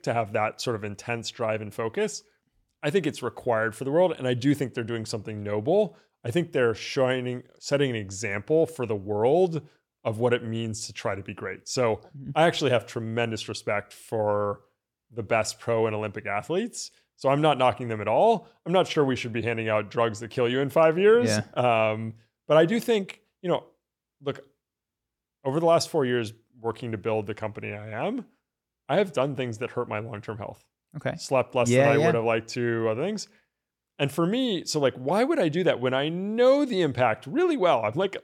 to have that sort of intense drive and focus, I think it's required for the world and I do think they're doing something noble. I think they're shining setting an example for the world of what it means to try to be great. So, I actually have tremendous respect for the best pro and olympic athletes. So, I'm not knocking them at all. I'm not sure we should be handing out drugs that kill you in 5 years. Yeah. Um, but I do think, you know, look, over the last 4 years working to build the company I am, I have done things that hurt my long-term health. Okay. Slept less yeah, than I yeah. would have liked to, other things. And for me, so like why would I do that when I know the impact really well? I've like